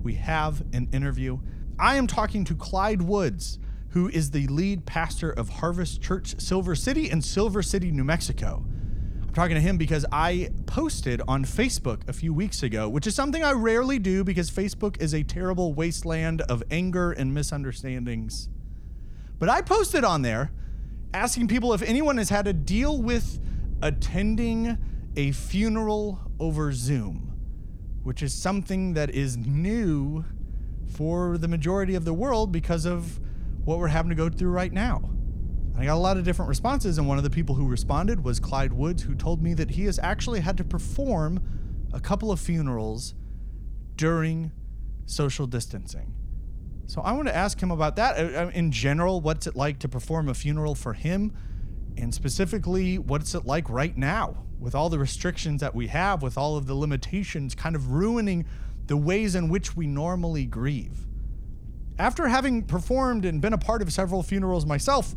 we have an interview. I am talking to Clyde Woods. Who is the lead pastor of Harvest Church Silver City in Silver City, New Mexico? I'm talking to him because I posted on Facebook a few weeks ago, which is something I rarely do because Facebook is a terrible wasteland of anger and misunderstandings. But I posted on there asking people if anyone has had to deal with attending a funeral over Zoom, which is something that is new for the majority of the world because of. What we're having to go through right now. And I got a lot of different responses. And one of the people who responded was Clyde Woods, who told me that he has actually had to perform a couple of funerals during social distancing. So I want to ask him about that in general what's it like to perform a funeral for him? And specifically, what's it like right now with all the restrictions that we have, with all of the limitations kind of ruining the ways in which we normally grieve? After having performed and been a part of several funerals myself,